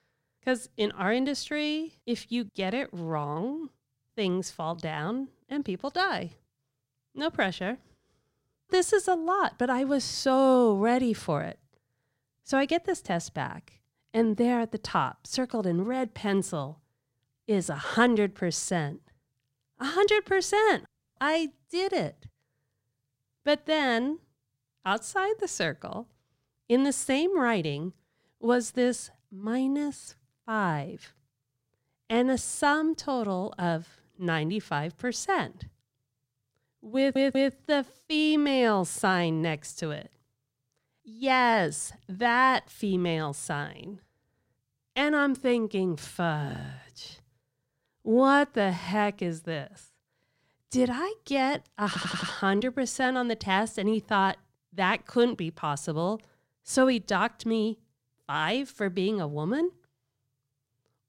Because in our industry, if you get it wrong, things fall down and people die. No pressure. This is a lot, but I was so ready for it. So I get this test back, and there at the top, circled in red pencil, is 100%. 100%. I did it. But then, outside the circle, in the same writing, was this minus five, and a sum total of 95% with the female sign next to it yes that female sign and i'm thinking fudge what the heck is this. did i get a hundred percent on the test and he thought that couldn't be possible so he docked me five for being a woman